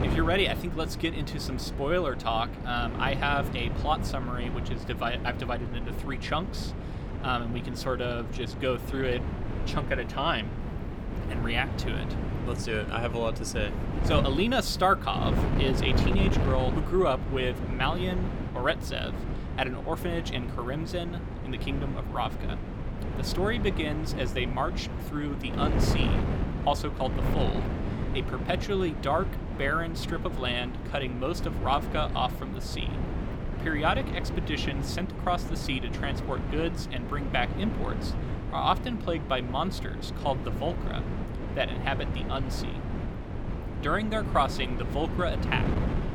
if you're ready i think let's get into some spoiler talk um, i have a plot summary which is divide i've divided it into three chunks um, and we can sort of just go through it chunk at a time and react to it. Let's do it. I have a lot to say. So Alina Starkov is a teenage girl who grew up with Malian Oretsev at an orphanage in Karimzin in the kingdom of Ravka. The story begins as they march through the Unsea, also called the Fold, a perpetually dark, barren strip of land cutting most of Ravka off from the sea. Periodic expeditions sent across the sea to transport goods and bring back imports are often plagued by monsters called the Volcra that inhabit the Unsee. During their crossing, the Volcra attack,